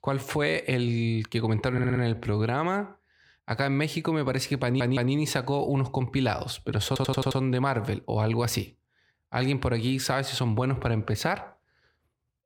¿Cuál fue el que comentaron en el programa? Acá en México me parece que Panini sacó unos compilados, pero son de Marvel o algo así. ¿Alguien por aquí sabe si son buenos para empezar?